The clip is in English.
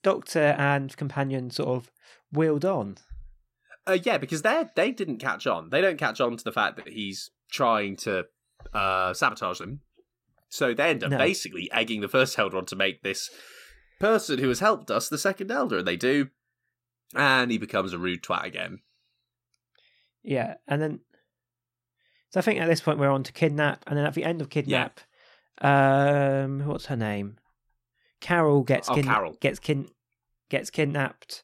doctor and companion sort of wheeled on uh, yeah because they they didn't catch on they don't catch on to the fact that he's trying to uh, sabotage them so they end up no. basically egging the first elder on to make this person who has helped us the second elder and they do and he becomes a rude twat again yeah and then so i think at this point we're on to kidnap and then at the end of kidnap yeah. um what's her name carol gets oh, kidn- carol. gets kin- gets kidnapped